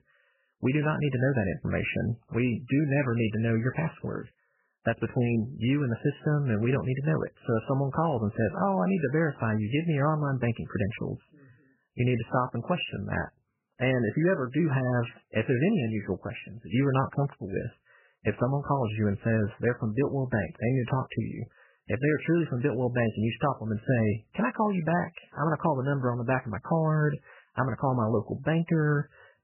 we do not need to know that information. We do never need to know your password. That's between you and the system, and we don't need to know it. So, if someone calls and says, Oh, I need to verify you, give me your online banking credentials. Mm-hmm you need to stop and question that and if you ever do have if there's any unusual questions that you are not comfortable with if someone calls you and says they're from biltwell bank they need to talk to you if they are truly from biltwell bank and you stop them and say can i call you back i'm going to call the number on the back of my card i'm going to call my local banker